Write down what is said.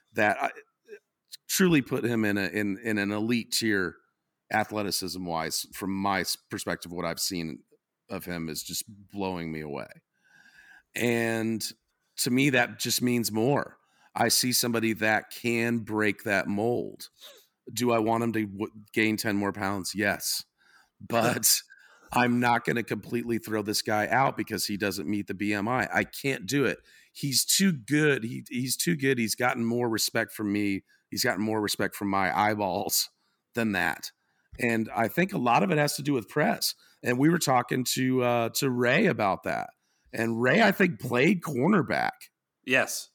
that. I, truly put him in, a, in, in an elite tier, athleticism wise, from my perspective. What I've seen of him is just blowing me away. And to me, that just means more. I see somebody that can break that mold. Do I want him to w- gain 10 more pounds? Yes. But. I'm not going to completely throw this guy out because he doesn't meet the BMI. I can't do it. He's too good. He, he's too good. He's gotten more respect from me. He's gotten more respect from my eyeballs than that. And I think a lot of it has to do with press. And we were talking to uh to Ray about that. And Ray I think played cornerback. Yes.